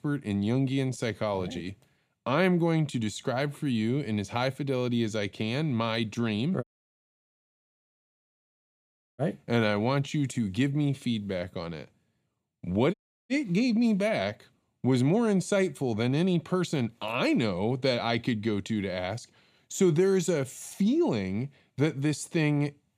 in Jungian psychology. Right. I'm going to describe for you in as high fidelity as I can my dream, right? And I want you to give me feedback on it. What it gave me back was more insightful than any person I know that I could go to to ask. So there is a feeling that this thing